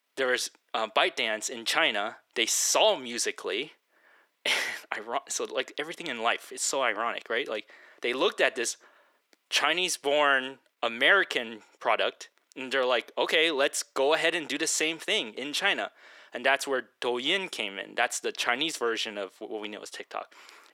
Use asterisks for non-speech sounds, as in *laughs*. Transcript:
there was a uh, bite dance in China. They saw musically. And *laughs* so like everything in life, is so ironic, right? Like, they looked at this Chinese-born American product, and they're like, "Okay, let's go ahead and do the same thing in China." And that's where Douyin came in. That's the Chinese version of what we know as TikTok.